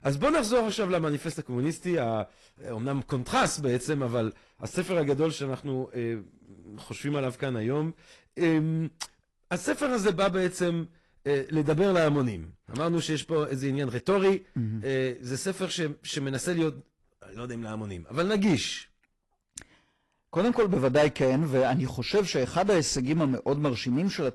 אז בוא נחזור עכשיו למניפסט הקומוניסטי, אומנם קונטרס בעצם, אבל הספר הגדול שאנחנו אה, חושבים עליו כאן היום, אה, הספר הזה בא בעצם אה, לדבר להמונים. אמרנו שיש פה איזה עניין רטורי, אה, זה ספר ש, שמנסה להיות, לא יודע אם להמונים, אבל נגיש. קודם כל בוודאי כן, ואני חושב שאחד ההישגים המאוד מרשימים של